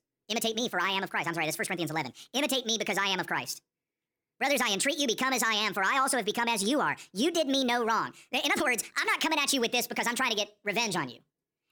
imitate me for I am of Christ. I'm sorry, that's 1 Corinthians 11. Imitate me because I am of Christ. Brothers, I entreat you become as I am for I also have become as you are. You did me no wrong. In other words, I'm not coming at you with this because I'm trying to get revenge on you.